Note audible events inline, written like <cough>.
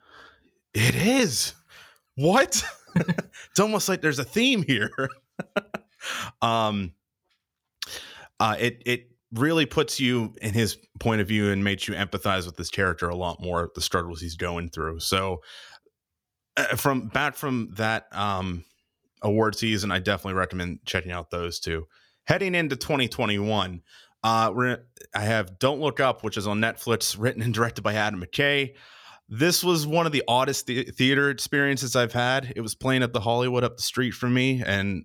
it is what <laughs> <laughs> it's almost like there's a theme here <laughs> um uh it it Really puts you in his point of view and makes you empathize with this character a lot more, the struggles he's going through. So, from back from that um, award season, I definitely recommend checking out those two. Heading into 2021, uh, we're, I have Don't Look Up, which is on Netflix, written and directed by Adam McKay. This was one of the oddest th- theater experiences I've had. It was playing at the Hollywood up the street from me, and